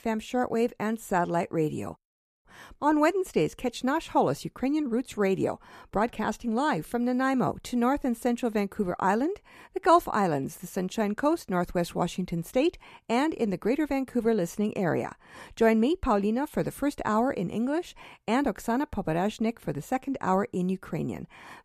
shortwave and satellite radio on wednesdays, catch nash hollis' ukrainian roots radio, broadcasting live from nanaimo to north and central vancouver island, the gulf islands, the sunshine coast, northwest washington state, and in the greater vancouver listening area. join me paulina for the first hour in english and oksana poparashnik for the second hour in ukrainian.